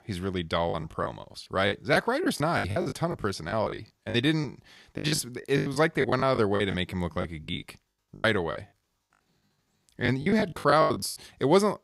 He's really dull on promos, right? Zack Ryder's not. He has a ton of personality, and they didn't. They just. It was like they went out of their way to make him look like a geek right away. And you had crowds. It wasn't